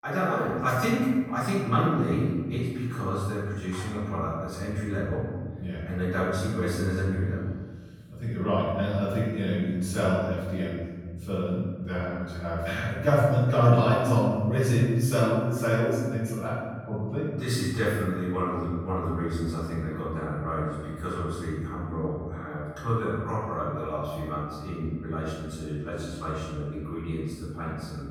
i don't know i think i think mainly it's because they're producing a product that's entry level yeah and they don't see resin as entry level i think you're right and i think you know you can sell fdm filament Without having to have government guidelines on resin cell sales and things like that, probably this is definitely one of the one of the reasons I think they've gone down that road is because obviously Humbrol have come a bit of a cropper over the last few months in relation to legislation of ingredients to paints and